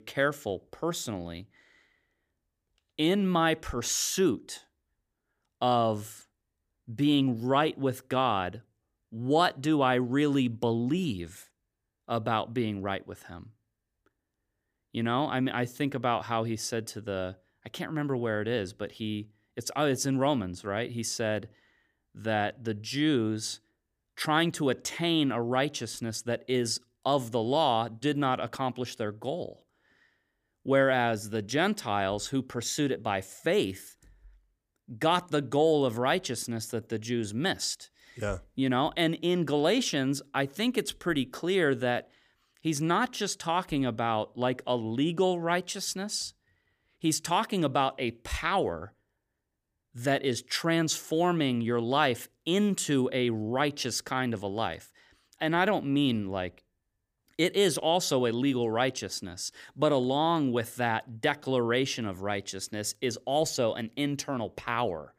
careful personally in my pursuit of being right with God, what do I really believe about being right with Him? You know, I mean, I think about how He said to the, I can't remember where it is, but He, it's, it's in Romans, right? He said that the Jews, trying to attain a righteousness that is of the law, did not accomplish their goal. Whereas the Gentiles, who pursued it by faith, got the goal of righteousness that the jews missed yeah. you know and in galatians i think it's pretty clear that he's not just talking about like a legal righteousness he's talking about a power that is transforming your life into a righteous kind of a life and i don't mean like it is also a legal righteousness, but along with that declaration of righteousness is also an internal power